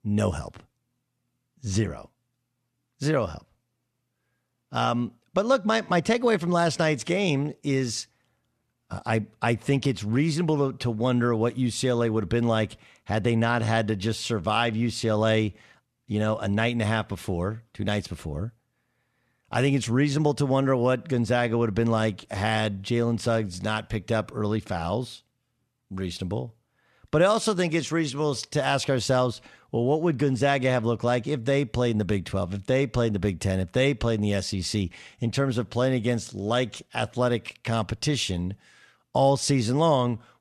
no help. Zero. Zero help. Um, but look, my, my takeaway from last night's game is uh, I, I think it's reasonable to, to wonder what UCLA would have been like had they not had to just survive UCLA, you know, a night and a half before, two nights before. I think it's reasonable to wonder what Gonzaga would have been like had Jalen Suggs not picked up early fouls. Reasonable. But I also think it's reasonable to ask ourselves well, what would Gonzaga have looked like if they played in the Big 12, if they played in the Big 10, if they played in the SEC in terms of playing against like athletic competition all season long?